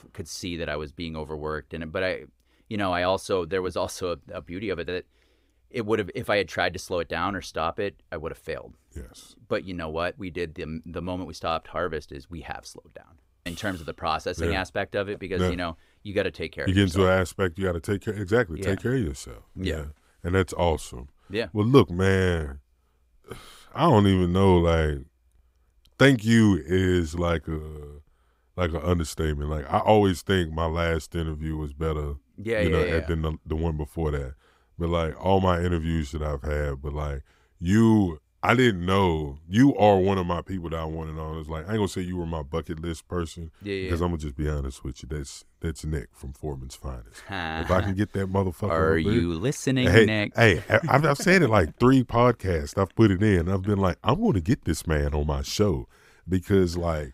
could see that I was being overworked. And but I, you know, I also there was also a, a beauty of it that. It would have if I had tried to slow it down or stop it. I would have failed. Yes. But you know what? We did the the moment we stopped harvest is we have slowed down in terms of the processing yeah. aspect of it because now, you know you got to take care. You of You get into an aspect. You got to take care. Exactly. Yeah. Take care of yourself. Yeah. yeah. And that's awesome. Yeah. Well, look, man. I don't even know. Like, thank you is like a like an understatement. Like, I always think my last interview was better. You yeah, you yeah, yeah, yeah. Than the, the one before that. But like all my interviews that I've had, but like you, I didn't know you are one of my people that I wanted on. It's like I ain't gonna say you were my bucket list person yeah, because yeah. I'm gonna just be honest with you. That's that's Nick from Foreman's Finest. Uh-huh. If I can get that motherfucker, are on my you list. listening, hey, Nick? Hey, I've, I've said it like three podcasts. I've put it in. I've been like, i want to get this man on my show because